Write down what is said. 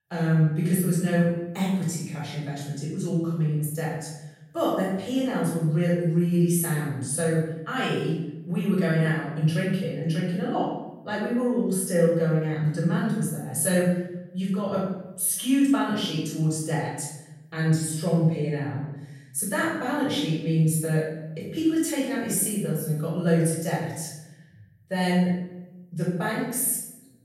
um, because there was no equity cash investment it was all coming in as debt but their p&l's were re- really sound so i.e we were going out and drinking and drinking a lot like we were all still going out and the demand was there so you've got a skewed balance sheet towards debt and a strong p&l so that balance sheet means that if people had taken out these sea bills and had got loads of debt then the banks